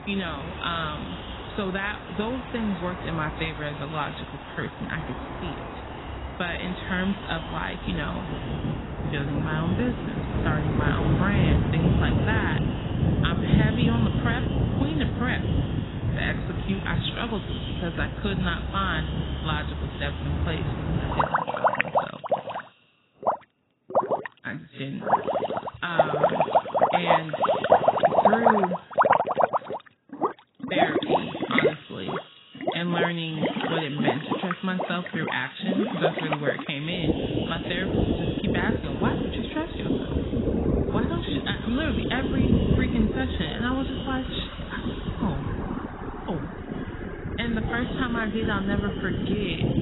you know um so that those things worked in my favor as a logical person i could see it but in terms of like you know Building my own business, starting my own brand, things like that. I'm heavy on the prep, queen of prep. The execute I struggled with because I could not find logical steps in place because I did not trust myself. I just didn't. Um, and through therapy, honestly. And learning what it meant to trust myself through action, because that's really where it came in. My therapist would just keep asking, "Why don't you trust yourself? Why don't you?" I mean, literally every freaking session, and I was just like, "Shit, I don't, know. I don't know." And the first time I did, I'll never forget